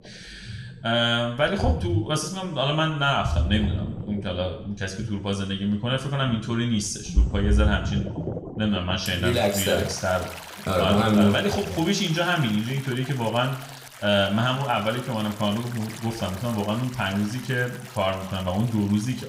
ولی خب تو اساس میگم حالا من نرفتم نمیدونم اون که حالا کسی که تو زندگی میکنه فکر کنم اینطوری نیستش تو اروپا یه ذره همچین نمیدونم من شاید ریلکس تر ولی خب خوبیش اینجا همین اینجا این طوری که واقعا من هم رو اولی که منم کانادا گفتم گفتم گفتم واقعا اون پنج روزی که کار میکنم و اون دو روزی